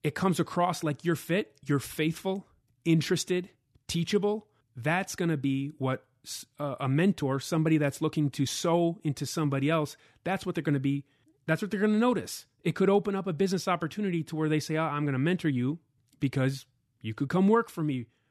it comes across like you're fit, you're faithful, interested, teachable, that's going to be what. A mentor, somebody that's looking to sow into somebody else, that's what they're going to be. That's what they're going to notice. It could open up a business opportunity to where they say, oh, I'm going to mentor you because you could come work for me